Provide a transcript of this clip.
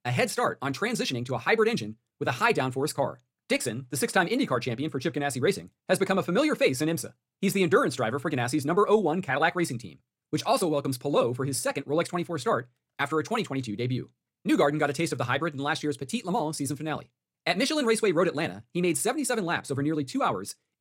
a head start on transitioning to a hybrid engine with a high downforce car dixon the six-time indycar champion for chip ganassi racing has become a familiar face in imsa he's the endurance driver for ganassi's number 01 cadillac racing team which also welcomes pellew for his second rolex 24 start after a 2022 debut Newgarden got a taste of the hybrid in last year's Petit Le Mans season finale. At Michelin Raceway Road, Atlanta, he made 77 laps over nearly two hours